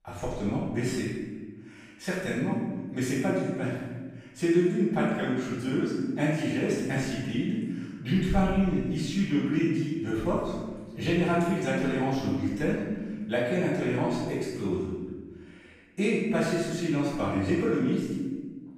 a fortement baissé. Certainement, mais c'est pas du pain. C'est devenu une pâte caoutchouteuse, indigeste, insipide, d'une farine issue de blé de force, génératrice d'intolérance au gluten, laquelle intolérance explose. Et, passé sous silence par les économistes,